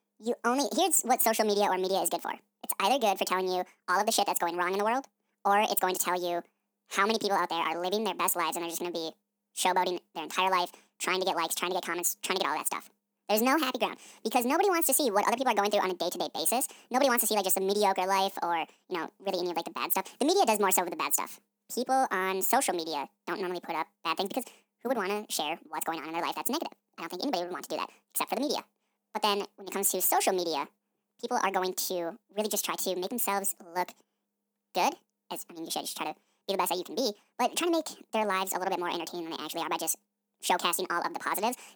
You only, here's what social media or media is good for it's either good for telling you all of the shit that's going wrong in the world, or it's going to tell you how many people out there are living their best lives and they're just gonna be showboating their entire life, trying to get likes, trying to get comments, trying to get all of that stuff. There's no happy ground because nobody wants to see what other people are going through on a day-to-day basis. nobody wants to see like just the mediocre life or, you know, really any of like the bad stuff. the media does more so with the bad stuff. people on social media don't normally put up bad things because who would want to share what's going on in their life that's negative? i don't think anybody would want to do that except for the media. but then when it comes to social media, people are going to really just try to make themselves look good as i mean you should just you should try to be the best that you can be but trying to make their lives a little bit more entertaining than they actually are by just showcasing all of the positives